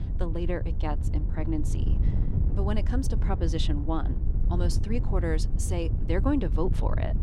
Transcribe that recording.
the later it gets in pregnancy. But when it comes to Proposition One, almost three quarters say they're going to vote for it.